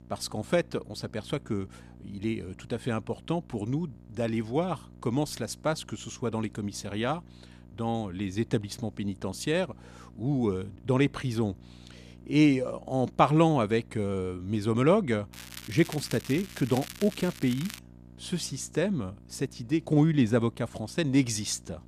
parce qu'en fait, on s'aperçoit qu'il est tout à fait important pour nous d'aller voir comment cela se passe, que ce soit dans les commissariats, dans les établissements pénitentiaires ou dans les prisons. Et en parlant avec mes homologues, j'ai constaté que dans aucun pays, ce système, cette idée qu'ont eue les avocats français, n'existe.